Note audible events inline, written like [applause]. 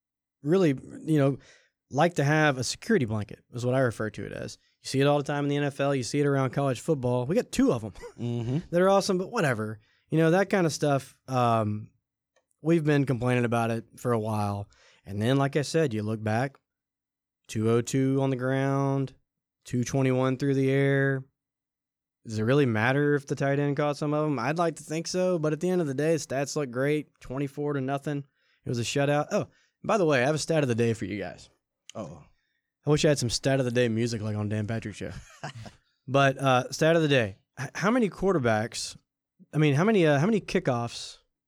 really, you know, like to have a security blanket, is what I refer to it as. You see it all the time in the NFL. You see it around college football. We got two of them Mm -hmm. [laughs] that are awesome, but whatever. You know, that kind of stuff. um, We've been complaining about it for a while. And then, like I said, you look back. 202 on the ground, 221 through the air. Does it really matter if the tight end caught some of them? I'd like to think so, but at the end of the day, the stats look great. Twenty four to nothing. It was a shutout. Oh, by the way, I have a stat of the day for you guys. Oh. I wish I had some stat of the day music like on Dan Patrick's show. [laughs] but uh stat of the day. How many quarterbacks? I mean, how many uh, how many kickoffs